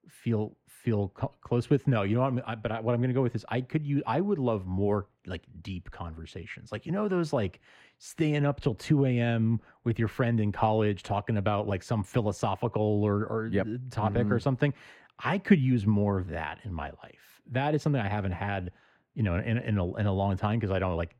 feel feel co- close with. No, you know, what I'm, I, but I, what I'm going to go with is I could use I would love more like deep conversations, like you know those like staying up till two a.m. with your friend in college talking about like some philosophical or, or yep. topic mm-hmm. or something. I could use more of that in my life. That is something I haven't had. You know, in, in, a, in a long time, because I don't like,